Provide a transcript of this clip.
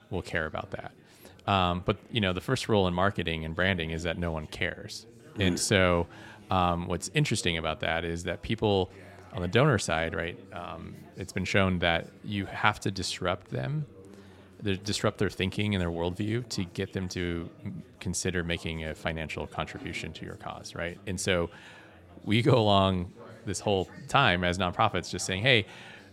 will care about that um, but you know the first rule in marketing and branding is that no one cares mm-hmm. and so um, what's interesting about that is that people on the donor side right um, it's been shown that you have to disrupt them the disrupt their thinking and their worldview to get them to consider making a financial contribution to your cause, right? And so we go along this whole time as nonprofits just saying, hey,